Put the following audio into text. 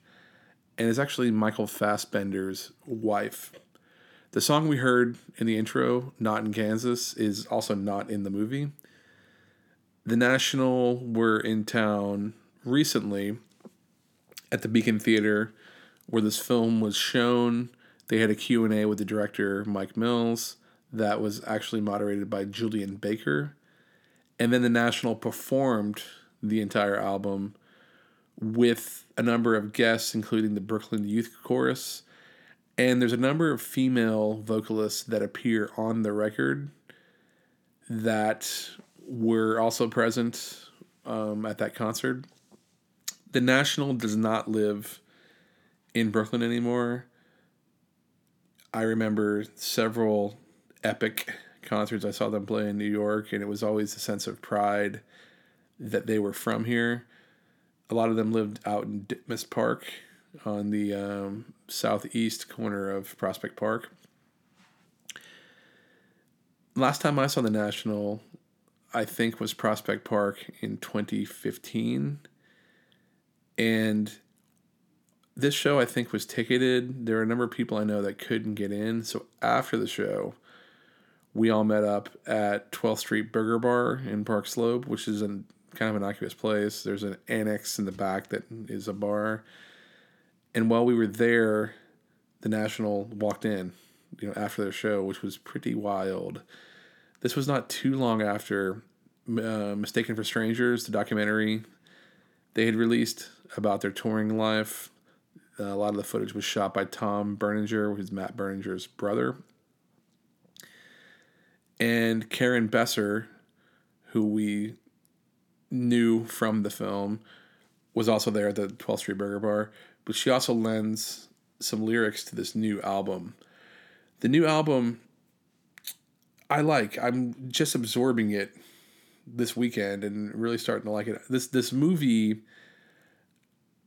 and is actually Michael Fassbender's wife. The song we heard in the intro, Not in Kansas, is also not in the movie. The National were in town recently at the Beacon Theater where this film was shown they had a q&a with the director mike mills that was actually moderated by julian baker and then the national performed the entire album with a number of guests including the brooklyn youth chorus and there's a number of female vocalists that appear on the record that were also present um, at that concert the national does not live in brooklyn anymore i remember several epic concerts i saw them play in new york and it was always a sense of pride that they were from here a lot of them lived out in ditmas park on the um, southeast corner of prospect park last time i saw the national i think was prospect park in 2015 and this show i think was ticketed there are a number of people i know that couldn't get in so after the show we all met up at 12th street burger bar in park slope which is a kind of an innocuous place there's an annex in the back that is a bar and while we were there the national walked in you know after their show which was pretty wild this was not too long after uh, mistaken for strangers the documentary they had released about their touring life a lot of the footage was shot by Tom Berninger, who's Matt Berninger's brother. And Karen Besser, who we knew from the film, was also there at the 12th Street Burger Bar. But she also lends some lyrics to this new album. The new album I like. I'm just absorbing it this weekend and really starting to like it. This this movie